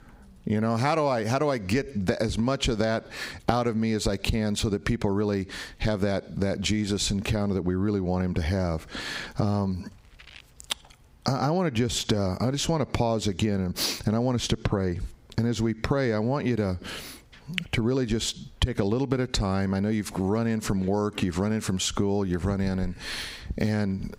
You know, how do I how do I get the, as much of that out of me as I can so that people really have that that Jesus encounter that we really want him to have. Um, I, I want to just—I just, uh, just want to pause again, and, and I want us to pray. And as we pray, I want you to to really just take a little bit of time. I know you've run in from work, you've run in from school, you've run in, and and